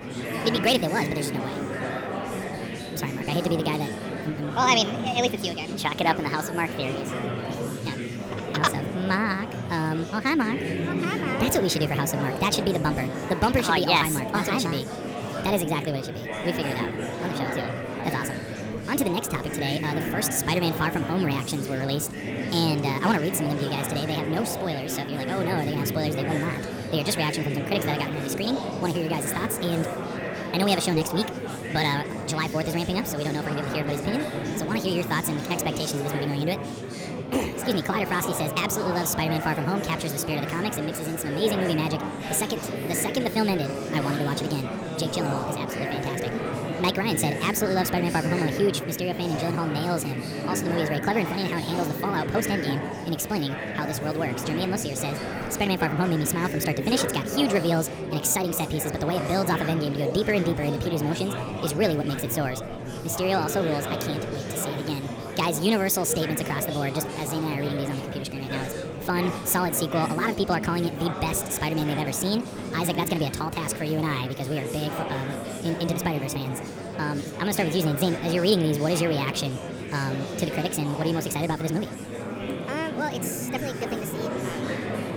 It'd be great if there was, but there's just no way. I'm sorry, Mark. I hate to be the guy that, I'm, I'm. Well, I mean, at least it's you again. Chalk it up in the House of Mark theories. yeah. House of Mark. Um, oh hi, Mark. Oh hi, Mark. That's what we should do for House of Mark. That should be the bumper. The bumper should oh, be yes. Oh hi, Mark. That's oh, what hi, it should Mark. be. That is exactly what it should be. We figured it out on the show Love too. It. Love That's it. awesome. On to the next topic today. Uh, the first Spider-Man: Far From Home reactions were released. And uh, I want to read some of them to you guys today. They have no spoilers. So if you're like, oh no, are they going to have spoilers? They will not. They are just reaction from some critics that I got in early screening. Want to hear your guys' thoughts. And I know we have a show next week, but uh, July 4th is ramping up. So we don't know if we're going to be able to hear everybody's opinions. So want to hear your thoughts and expectations of this movie going into it. Excuse me. Clyder Frosty says, absolutely loves Spider Man Far From Home, captures the spirit of the comics and mixes in some amazing movie magic. The second, the second the film ended, I wanted to watch it again. Jake Gyllenhaal is absolutely fantastic. Mike Ryan said, absolutely love Spider-Man Far From Home. I'm a huge Mysterio fan, and Gyllenhaal nails him. Also, the movie is very clever and funny in how it handles the Fallout post-end game in explaining how this world works. Jermaine Lucier says, Spider-Man Far From Home made me smile from start to finish. It's got huge reveals and exciting set pieces, but the way it builds off of Endgame to go deeper and deeper into Peter's emotions... Is really what makes it soars. Mysterio also rules. I can't wait to see it again. Guys, universal statements across the board, just as Zane and I are reading these on the computer screen right now, is fun, solid sequel. A lot of people are calling it the best Spider Man they've ever seen. Isaac, that's going to be a tall task for you and I because we are big fo- um, in, into the Spider Verse fans. Um, I'm going to start with you, Zane. Zane, as you're reading these, what is your reaction? um to the critics and what are you most excited about for this movie? Um well it's definitely a good thing to see. Um